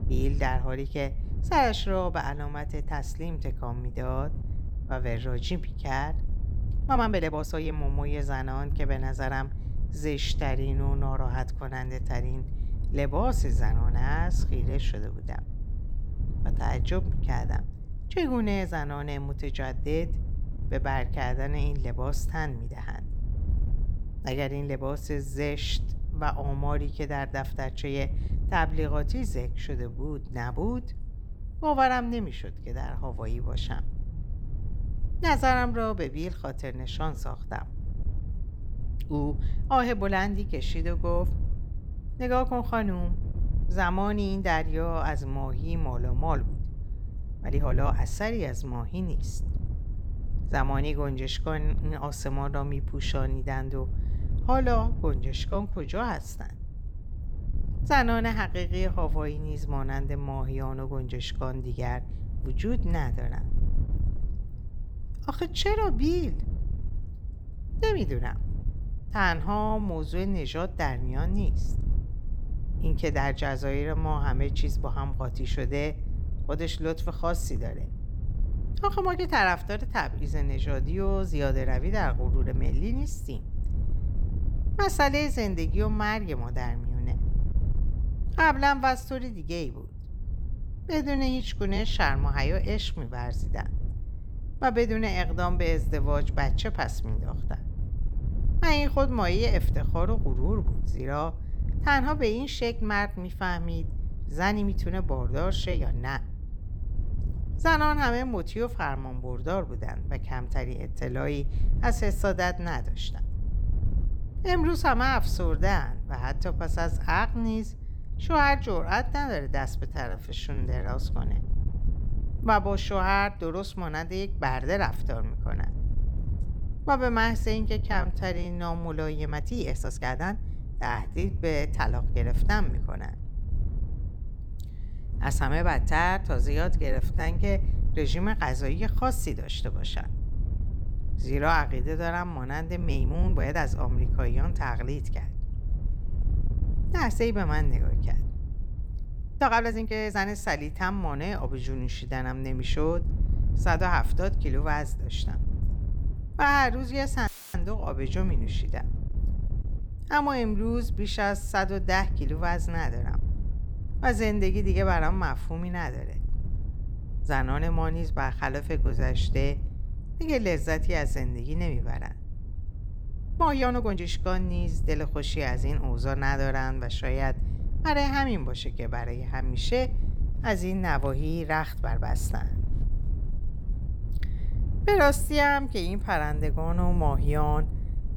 بیل در حالی که سرش را به علامت تسلیم تکان میداد و وراجی می کرد و من به لباس های زنان که به نظرم زشترین و ناراحت کننده ترین لباس زنان است خیره شده بودم و تعجب می کردم چگونه زنان متجدد به برکردن کردن این لباس تن می دهند. اگر این لباس زشت و آماری که در دفترچه تبلیغاتی ذکر شده بود نبود باورم نمیشد که در هوایی باشم. نظرم را به بیل خاطر نشان ساختم. او آه بلندی کشید و گفت نگاه کن خانم زمانی این دریا از ماهی مال و مال بود ولی حالا اثری از ماهی نیست. زمانی گنجشکان این آسمان را می و حالا گنجشکان کجا هستند؟ زنان حقیقی هاوایی نیز مانند ماهیان و گنجشکان دیگر وجود ندارند. آخه چرا بیل؟ نمیدونم. تنها موضوع نجات در میان نیست. اینکه در جزایر ما همه چیز با هم قاطی شده خودش لطف خاصی داره. آخه ما که طرفدار تبعیض نژادی و زیاده روی در غرور ملی نیستیم. مسئله زندگی و مرگ ما میونه. قبلا وستور دیگه ای بود. بدون هیچ گونه شرم و حیا عشق می‌ورزیدند و بدون اقدام به ازدواج بچه پس می‌انداختند. و این خود مایه افتخار و غرور بود زیرا تنها به این شکل مرد می‌فهمید زنی می‌تونه باردار شه یا نه. زنان همه مطیع و فرمان بردار بودند و کمتری اطلاعی از حسادت نداشتند. امروز همه افسرده و حتی پس از عقل نیز شوهر جرأت نداره دست به طرفشون دراز کنه و با شوهر درست مانند یک برده رفتار میکنند. و به محض اینکه کمترین ناملایمتی احساس کردند تهدید به طلاق گرفتن میکنند. از همه بدتر تازه زیاد گرفتن که رژیم غذایی خاصی داشته باشن. زیرا عقیده دارم مانند میمون باید از آمریکاییان تقلید کرد. نحسه ای به من نگاه کرد. تا قبل از اینکه زن سلیتم مانع آبجو نوشیدنم نمیشد نمی شد 170 کیلو وزن داشتم. و هر روز یه صندوق آبجو می نوشیدم. اما امروز بیش از 110 کیلو وزن ندارم. و زندگی دیگه برام مفهومی نداره. زنان ما نیز برخلاف گذشته دیگه لذتی از زندگی نمیبرند. ماهیان و گنجشکان نیز دل خوشی از این اوضاع ندارند و شاید برای همین باشه که برای همیشه از این نواهی رخت بستند به راستی که این پرندگان و ماهیان